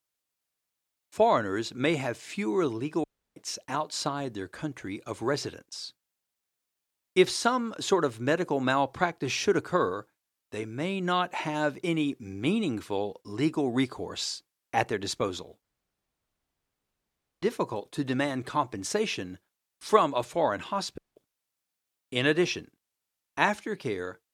Foreigners may have fewer legal rights outside their country of residence. If some sort of medical malpractice should occur, they may not have any meaningful legal recourse at their disposal. difficult to demand compensation from a foreign hospital. In addition, aftercare